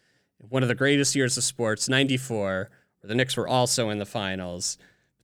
One of the greatest years of sports, 94, where the Knicks were also in the finals.